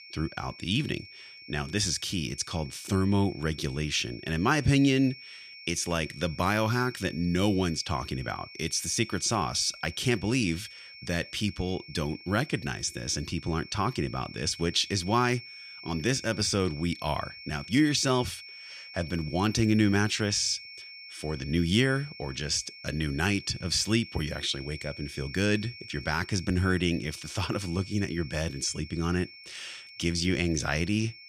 throughout the evening. Now, this is key. It's called thermoregulation. And in my opinion, it's like the biohack that no one's talking about. It's the secret sauce. I can't believe that people don't recognize this and people aren't talking about this, which is why on this episode we are. Now, if you yourself have been wanting a new mattress, for the new year, or just a new night of sleep where you actually wake up and feel good. If your back has been hurting, if the thought of looking at your bed and sleeping on it gives you anxiety,